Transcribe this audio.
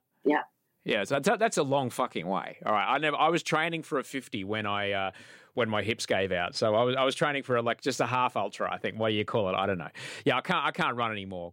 yeah. Yeah, so that's a long fucking way. All right. I never I was training for a 50 when I uh, when my hips gave out. So I was I was training for a, like just a half ultra, I think, what do you call it? I don't know. Yeah, I can't I can't run anymore